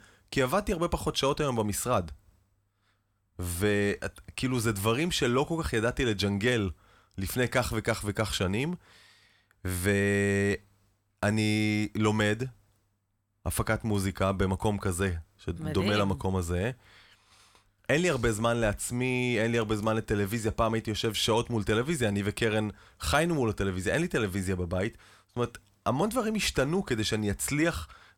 כי עבדתי הרבה פחות שעות היום במשרד. וכאילו, זה דברים שלא כל כך ידעתי לג'נגל לפני כך וכך וכך שנים. ואני לומד הפקת מוזיקה במקום כזה, שדומה מדים. למקום הזה. אין לי הרבה זמן לעצמי, אין לי הרבה זמן לטלוויזיה. פעם הייתי יושב שעות מול טלוויזיה, אני וקרן חיינו מול הטלוויזיה, אין לי טלוויזיה בבית. זאת אומרת, המון דברים השתנו כדי שאני אצליח